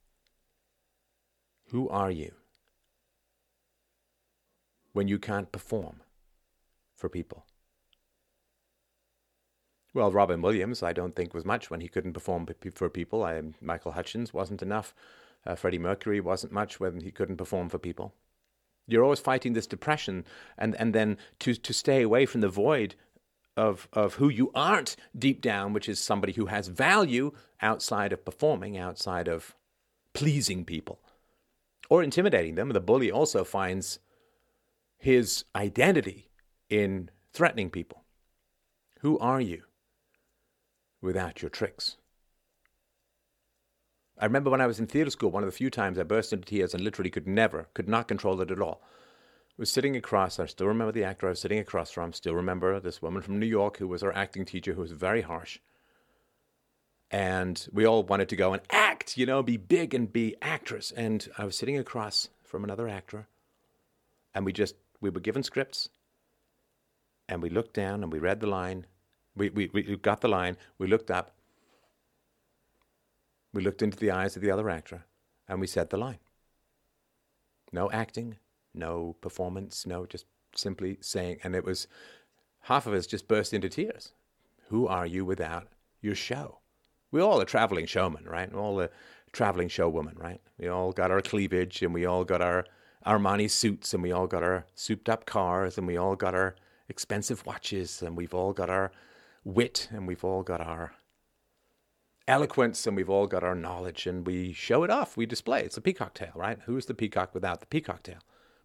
Who are you when you can't perform for people? Well, Robin Williams, I don't think, was much when he couldn't perform for people. I, Michael Hutchins wasn't enough. Uh, Freddie Mercury wasn't much when he couldn't perform for people. You're always fighting this depression, and, and then to, to stay away from the void of of who you aren't deep down, which is somebody who has value outside of performing, outside of pleasing people or intimidating them. The bully also finds his identity in threatening people. Who are you? Without your tricks. I remember when I was in theater school, one of the few times I burst into tears and literally could never, could not control it at all. I was sitting across, I still remember the actor I was sitting across from, still remember this woman from New York who was our acting teacher who was very harsh. And we all wanted to go and act, you know, be big and be actress. And I was sitting across from another actor and we just, we were given scripts and we looked down and we read the line. We, we we got the line. we looked up. we looked into the eyes of the other actor. and we said the line. no acting. no performance. no just simply saying. and it was. half of us just burst into tears. who are you without your show? we're all the traveling showmen, right? we're all the traveling showwomen, right? we all got our cleavage and we all got our armani suits and we all got our souped-up cars and we all got our expensive watches and we've all got our Wit, and we've all got our eloquence and we've all got our knowledge, and we show it off, we display it's a peacock tail, right? Who is the peacock without the peacock tail?